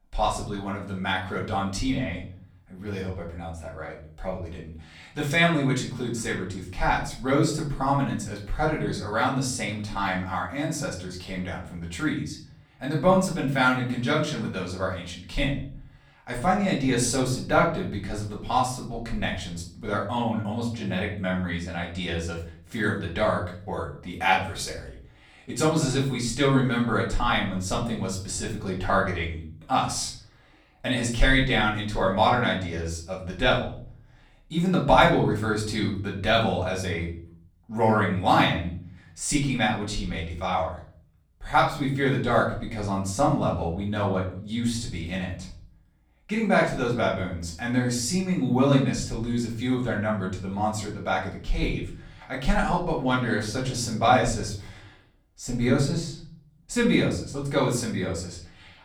possibly one of the Macrodontinae, i really hope i pronounced that right probably didn't the family which includes saber toothed cats rose to prominence as predators around the same time our ancestors came down from the trees and their bones have been found in conjunction with those of our ancient kin i find the idea so seductive because of the possible connections with our own almost genetic memories and ideas of fear of the dark or the adversary it's almost as if we still remember a time when something was specifically targeting us and it has carried down into our modern ideas of the devil. Even the Bible refers to the devil as a roaring lion seeking that which he may devour. Perhaps we fear the dark because, on some level, we know what used to be in it. Getting back to those baboons and their seeming willingness to lose a few of their number to the monster at the back of the cave, I cannot help but wonder if such a symbiosis. Symbiosis? Symbiosis. Let's go with symbiosis.